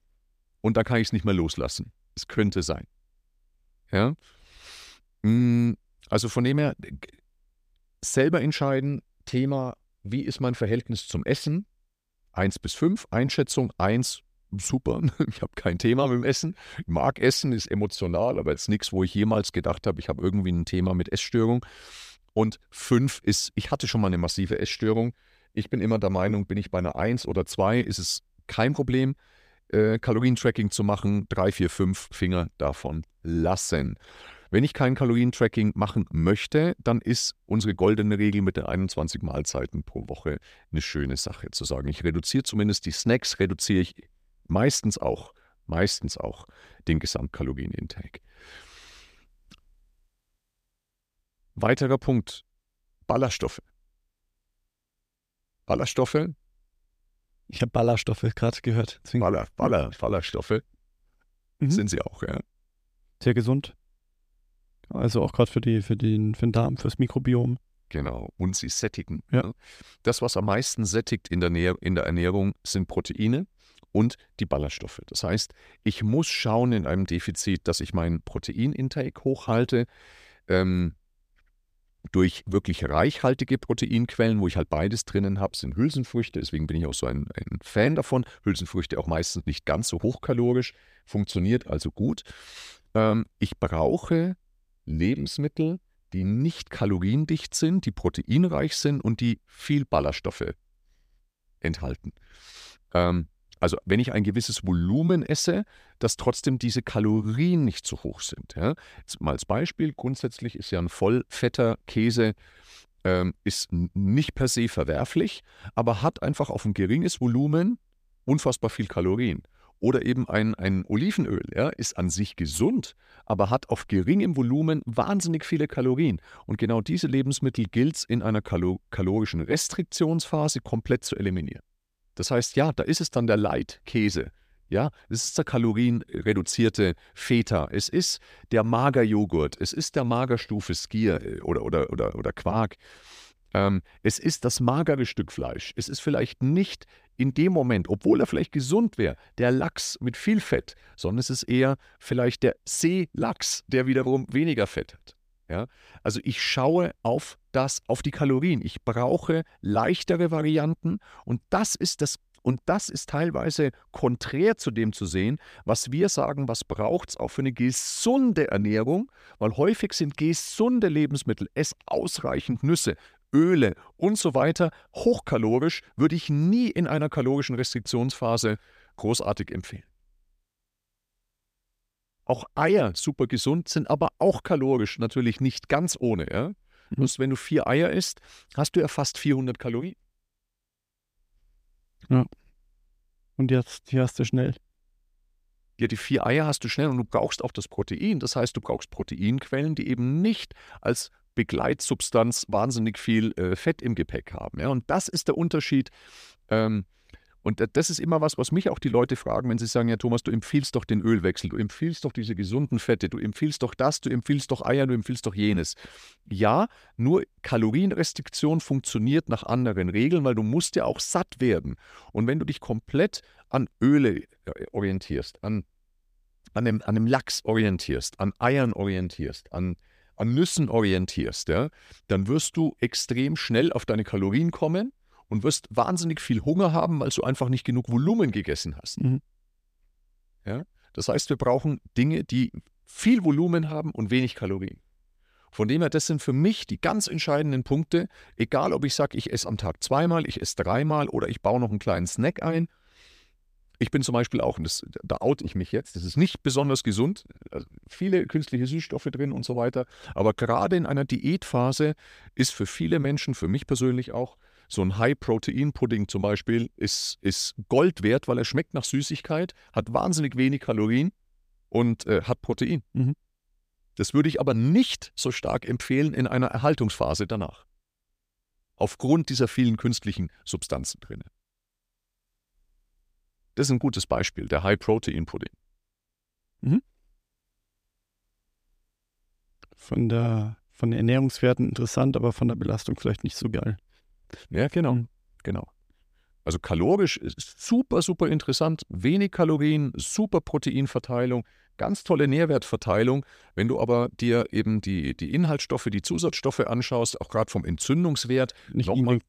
und da kann ich es nicht mehr loslassen. Es könnte sein. Ja. Also von dem her, selber entscheiden, Thema, wie ist mein Verhältnis zum Essen? Eins bis fünf, Einschätzung, eins, super, ich habe kein Thema mit dem Essen. Ich mag essen, ist emotional, aber es ist nichts, wo ich jemals gedacht habe, ich habe irgendwie ein Thema mit Essstörung. Und fünf ist, ich hatte schon mal eine massive Essstörung. Ich bin immer der Meinung, bin ich bei einer 1 oder zwei, ist es kein Problem, äh, Kalorientracking zu machen. Drei, vier, fünf Finger davon lassen. Wenn ich kein Kalorientracking machen möchte, dann ist unsere goldene Regel mit den 21 Mahlzeiten pro Woche eine schöne Sache zu sagen. Ich reduziere zumindest die Snacks, reduziere ich meistens auch, meistens auch den Gesamtkalorienintake. Weiterer Punkt, Ballerstoffe. Ballaststoffe? Ich habe Ballaststoffe gerade gehört. Baller, Baller Ballaststoffe. Mhm. Sind sie auch, ja? Sehr gesund. Also auch gerade für die für den, für den Darm, fürs Mikrobiom. Genau. Und sie sättigen. Ja. Das, was am meisten sättigt in der Ernährung, sind Proteine und die Ballerstoffe. Das heißt, ich muss schauen in einem Defizit, dass ich meinen Proteinintake hochhalte. Ähm, durch wirklich reichhaltige Proteinquellen, wo ich halt beides drinnen habe, sind Hülsenfrüchte. Deswegen bin ich auch so ein, ein Fan davon. Hülsenfrüchte auch meistens nicht ganz so hochkalorisch. Funktioniert also gut. Ähm, ich brauche Lebensmittel, die nicht kaloriendicht sind, die proteinreich sind und die viel Ballerstoffe enthalten. Ähm, also wenn ich ein gewisses Volumen esse, dass trotzdem diese Kalorien nicht zu so hoch sind. Ja, jetzt mal als Beispiel, grundsätzlich ist ja ein vollfetter Käse, ähm, ist nicht per se verwerflich, aber hat einfach auf ein geringes Volumen unfassbar viel Kalorien. Oder eben ein, ein Olivenöl ja, ist an sich gesund, aber hat auf geringem Volumen wahnsinnig viele Kalorien. Und genau diese Lebensmittel gilt es in einer kalorischen Restriktionsphase komplett zu eliminieren. Das heißt, ja, da ist es dann der Light-Käse. Ja, es ist der kalorienreduzierte Feta. Es ist der Mager-Joghurt. Es ist der mager Skier oder, oder, oder, oder Quark. Ähm, es ist das magere Stück Fleisch. Es ist vielleicht nicht in dem Moment, obwohl er vielleicht gesund wäre, der Lachs mit viel Fett, sondern es ist eher vielleicht der Seelachs, der wiederum weniger Fett hat. Ja, also ich schaue auf das auf die Kalorien. Ich brauche leichtere Varianten und das, ist das, und das ist teilweise konträr zu dem zu sehen, was wir sagen, was braucht es auch für eine gesunde Ernährung, weil häufig sind gesunde Lebensmittel, es ausreichend Nüsse, Öle und so weiter, hochkalorisch, würde ich nie in einer kalorischen Restriktionsphase großartig empfehlen. Auch Eier, super gesund, sind aber auch kalorisch, natürlich nicht ganz ohne. Ja? Wenn du vier Eier isst, hast du ja fast 400 Kalorien. Ja. Und die hast du schnell. Ja, die vier Eier hast du schnell und du brauchst auch das Protein. Das heißt, du brauchst Proteinquellen, die eben nicht als Begleitsubstanz wahnsinnig viel äh, Fett im Gepäck haben. Und das ist der Unterschied. und das ist immer was, was mich auch die Leute fragen, wenn sie sagen, ja Thomas, du empfiehlst doch den Ölwechsel, du empfiehlst doch diese gesunden Fette, du empfiehlst doch das, du empfiehlst doch Eier, du empfiehlst doch jenes. Ja, nur Kalorienrestriktion funktioniert nach anderen Regeln, weil du musst ja auch satt werden. Und wenn du dich komplett an Öle orientierst, an einem an an dem Lachs orientierst, an Eiern orientierst, an, an Nüssen orientierst, ja, dann wirst du extrem schnell auf deine Kalorien kommen, und wirst wahnsinnig viel Hunger haben, weil du einfach nicht genug Volumen gegessen hast. Mhm. Ja? Das heißt, wir brauchen Dinge, die viel Volumen haben und wenig Kalorien. Von dem her, das sind für mich die ganz entscheidenden Punkte, egal ob ich sage, ich esse am Tag zweimal, ich esse dreimal oder ich baue noch einen kleinen Snack ein. Ich bin zum Beispiel auch, das, da out ich mich jetzt, das ist nicht besonders gesund, also viele künstliche Süßstoffe drin und so weiter, aber gerade in einer Diätphase ist für viele Menschen, für mich persönlich auch, so ein High-Protein-Pudding zum Beispiel ist, ist Gold wert, weil er schmeckt nach Süßigkeit, hat wahnsinnig wenig Kalorien und äh, hat Protein. Mhm. Das würde ich aber nicht so stark empfehlen in einer Erhaltungsphase danach. Aufgrund dieser vielen künstlichen Substanzen drin. Das ist ein gutes Beispiel, der High-Protein-Pudding. Mhm. Von, der, von den Ernährungswerten interessant, aber von der Belastung vielleicht nicht so geil. Ja, genau, mhm. genau. Also kalorisch ist super, super interessant. Wenig Kalorien, super Proteinverteilung, ganz tolle Nährwertverteilung. Wenn du aber dir eben die, die Inhaltsstoffe, die Zusatzstoffe anschaust, auch gerade vom Entzündungswert. Nicht, nochmal,